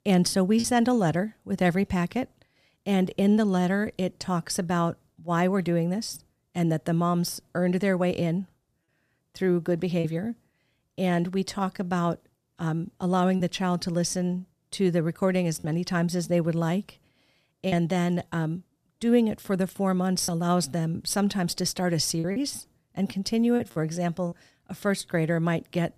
And so we send a letter with every packet. And in the letter, it talks about why we're doing this and that the moms earned their way in through good behavior and we talk about um, allowing the child to listen to the recording as many times as they would like and then um, doing it for the four months allows them sometimes to start a series and continue it for example a first grader might get